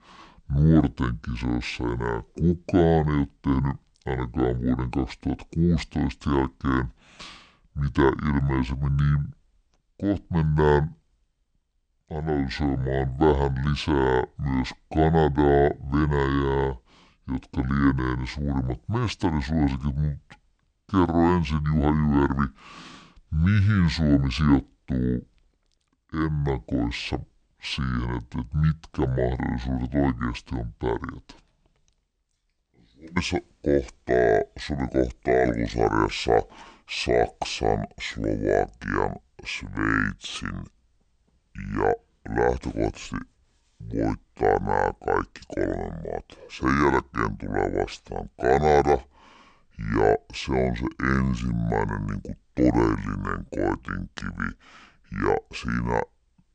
nuorten kisoissa enää kukaan, ei ole tehnyt ainakaan vuoden 2016 jälkeen, mitä ilmeisemmin, niin kohta mennään analysoimaan vähän lisää myös Kanadaa, Venäjää, jotka lienee ne suurimmat mestarisuosikit, mutta kerro ensin Juha Juervi, mihin Suomi sijoittuu ennakoissa siihen, että mitkä mahdollisuudet oikeasti on pärjätä. Kohtaa, Suomi kohtaa alkusarjassa Saksan, Slovakian, Sveitsin ja lähtökohtaisesti voittaa nämä kaikki kolme maata. Sen jälkeen tulee vastaan Kanada ja se on se ensimmäinen niin kuin todellinen koetinkivi ja siinä